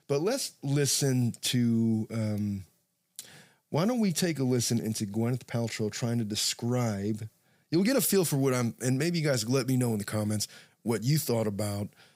but let's listen to. Um, why don't we take a listen into Gwyneth Paltrow trying to describe? You'll get a feel for what I'm, and maybe you guys let me know in the comments what you thought about